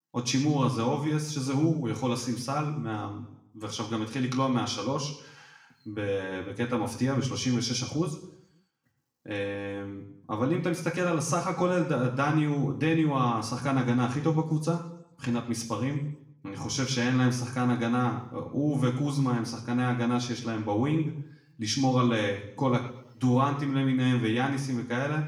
עוד שימור הזה אובייס שזה הוא, הוא יכול לשים סל, מה... ועכשיו גם התחיל לקלוע מהשלוש, בקטע מפתיע, ב-36%. אבל אם אתה מסתכל על הסך הכול, דני, דני הוא השחקן הגנה הכי טוב בקבוצה, מבחינת מספרים. אני חושב שאין להם שחקן הגנה, הוא וקוזמה הם שחקני הגנה שיש להם בווינג, לשמור על כל הדורנטים למיניהם ויאניסים וכאלה.